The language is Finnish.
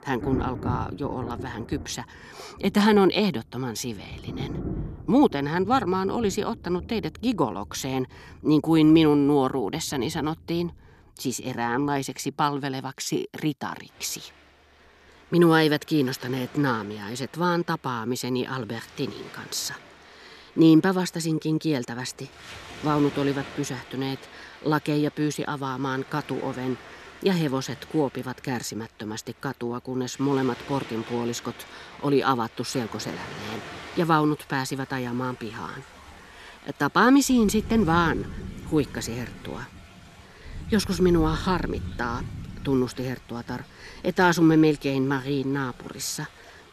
hän kun alkaa jo olla vähän kypsä, että hän on ehdottoman siveellinen. Muuten hän varmaan olisi ottanut teidät gigolokseen, niin kuin minun nuoruudessani sanottiin, siis eräänlaiseksi palvelevaksi ritariksi. Minua eivät kiinnostaneet naamiaiset, vaan tapaamiseni Albertinin kanssa. Niinpä vastasinkin kieltävästi, Vaunut olivat pysähtyneet, lakeja pyysi avaamaan katuoven ja hevoset kuopivat kärsimättömästi katua, kunnes molemmat portinpuoliskot oli avattu selkoselälleen ja vaunut pääsivät ajamaan pihaan. Tapaamisiin sitten vaan, huikkasi Herttua. Joskus minua harmittaa, tunnusti Herttuatar, että asumme melkein Mariin naapurissa,